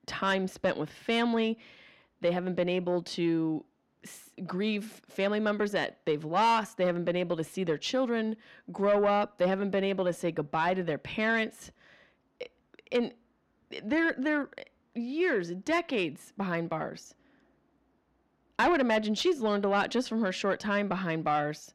time spent with family, they haven't been able to grieve family members that they've lost, they haven't been able to see their children grow up, they haven't been able to say goodbye to their parents. And they're they years, decades behind bars. I would imagine she's learned a lot just from her short time behind bars